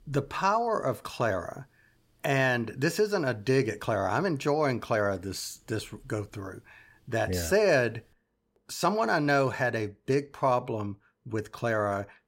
the power of Clara. And this isn't a dig at Clara. I'm enjoying Clara, this this go-through. That yeah. said... Someone I know had a big problem with Clara